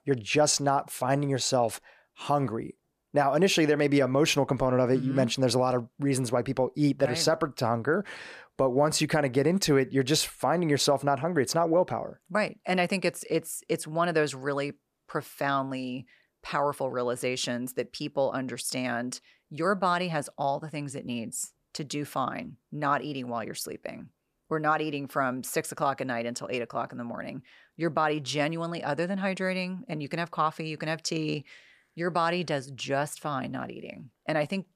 you're just not finding yourself hungry now initially there may be an emotional component of it mm-hmm. you mentioned there's a lot of reasons why people eat that right. are separate to hunger but once you kind of get into it you're just finding yourself not hungry it's not willpower right and i think it's it's it's one of those really profoundly Powerful realizations that people understand your body has all the things it needs to do fine not eating while you're sleeping. We're not eating from six o'clock at night until eight o'clock in the morning. Your body, genuinely, other than hydrating, and you can have coffee, you can have tea, your body does just fine not eating. And I think